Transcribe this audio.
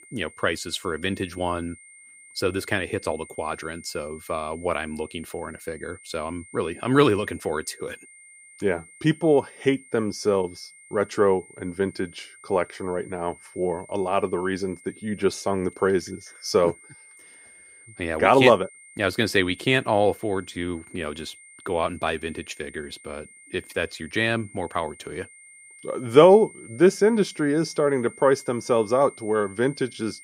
know prices for a vintage one so this kind of hits all the quadrants of uh, what i'm looking for in a figure so i'm really i'm really looking forward to it yeah people hate themselves retro and vintage collection right now for a lot of the reasons that you just sung the praises so yeah gotta we love it yeah i was gonna say we can't all afford to you know just go out and buy vintage figures but if that's your jam more power to you though this industry is starting to price themselves out to where vintage is